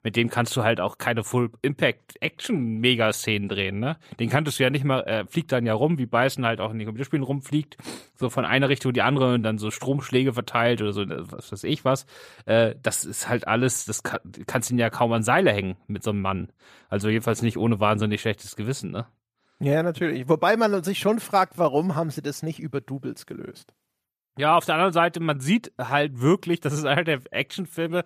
Mit dem kannst du halt auch keine Full Impact Action mega szenen drehen, ne? Den kanntest du ja nicht mal, er äh, fliegt dann ja rum, wie beißen halt auch in den Computerspielen rumfliegt, so von einer Richtung die andere und dann so Stromschläge verteilt oder so, was weiß ich was. Äh, das ist halt alles, das kann, kannst du ja kaum an Seile hängen mit so einem Mann. Also jedenfalls nicht ohne wahnsinnig schlechtes Gewissen, ne? Ja, natürlich. Wobei man sich schon fragt, warum haben sie das nicht über Doubles gelöst? Ja, auf der anderen Seite, man sieht halt wirklich, das ist einer der Actionfilme,